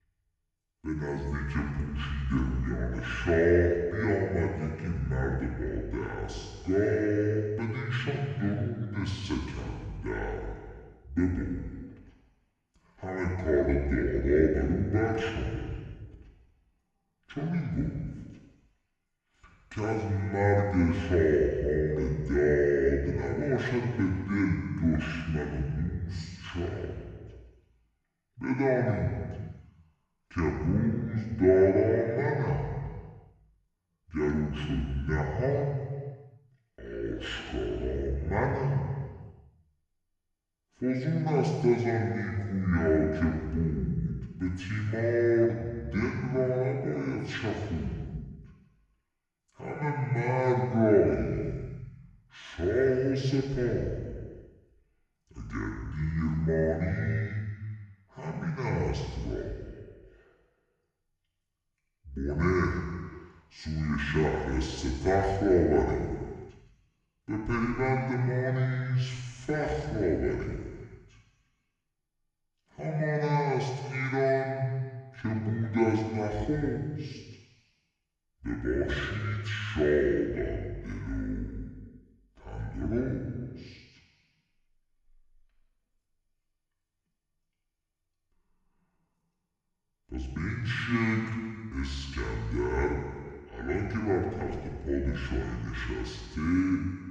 به نزدیک پوشید رویان شاه بیامد یکی مرد با دستگاه به دیشان درود سکندر ببرد همه کار دارا بر او برش چون این گفت که از مرگ شاهان داد نباشد به دل دشمن و دوست شاد بدانید که امروز دارا منم گرو شد نهان آشکارا منم فزون است از آن نیکوی ها که بود به تیمار دل را نباید شخود همه مرگ راییم شاه و سپاه اگر دیرمانی همین است راه بنه سوی شهر ستخ راورید به پیوند ما نیز فخر آورید. همان است ایران که بود از نخست به باشید شادان دل و تندرست پس به این شکل اسکندر الان که بر تخت پادشاهی نشسته